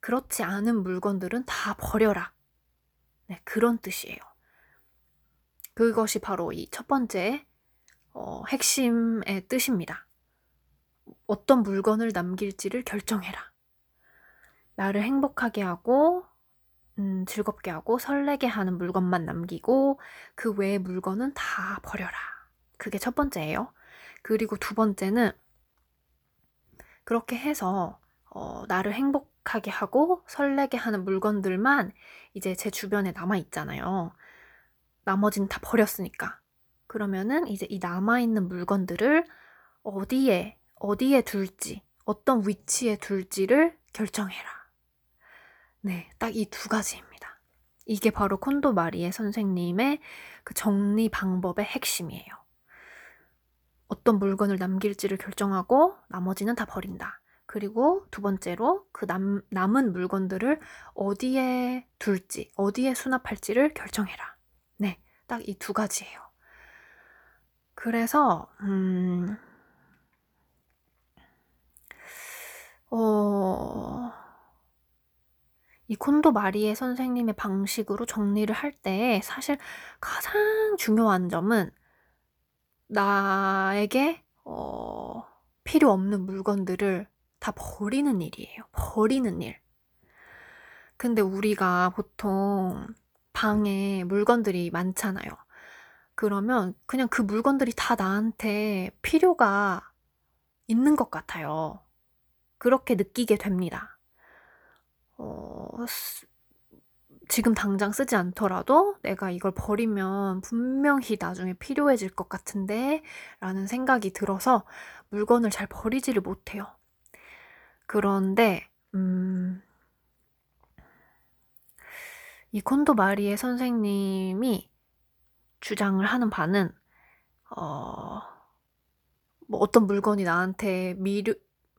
그렇지 않은 물건들은 다 버려라. 네, 그런 뜻이에요. 그것이 바로 이첫 번째, 어, 핵심의 뜻입니다. 어떤 물건을 남길지를 결정해라. 나를 행복하게 하고 음, 즐겁게 하고 설레게 하는 물건만 남기고 그 외의 물건은 다 버려라. 그게 첫 번째예요. 그리고 두 번째는 그렇게 해서 어, 나를 행복하게 하고 설레게 하는 물건들만 이제 제 주변에 남아 있잖아요. 나머지는 다 버렸으니까. 그러면은 이제 이 남아 있는 물건들을 어디에? 어디에 둘지, 어떤 위치에 둘지를 결정해라. 네. 딱이두 가지입니다. 이게 바로 콘도 마리에 선생님의 그 정리 방법의 핵심이에요. 어떤 물건을 남길지를 결정하고 나머지는 다 버린다. 그리고 두 번째로 그 남, 남은 물건들을 어디에 둘지, 어디에 수납할지를 결정해라. 네. 딱이두 가지예요. 그래서, 음, 어... 이 콘도 마리에 선생님의 방식으로 정리를 할때 사실 가장 중요한 점은 나에게 어... 필요 없는 물건들을 다 버리는 일이에요. 버리는 일. 근데 우리가 보통 방에 물건들이 많잖아요. 그러면 그냥 그 물건들이 다 나한테 필요가 있는 것 같아요. 그렇게 느끼게 됩니다. 어, 쓰, 지금 당장 쓰지 않더라도 내가 이걸 버리면 분명히 나중에 필요해질 것 같은데 라는 생각이 들어서 물건을 잘 버리지를 못해요. 그런데 음, 이 콘도 마리의 선생님이 주장을 하는 바는 어, 뭐 어떤 물건이 나한테 미루...